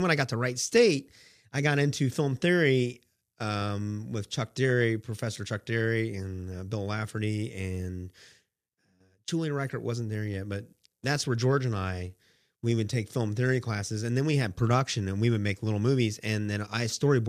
when I got to Wright State – i got into film theory um, with chuck derry, professor chuck derry, and uh, bill lafferty, and tulane uh, Record wasn't there yet, but that's where george and i, we would take film theory classes, and then we had production, and we would make little movies, and then i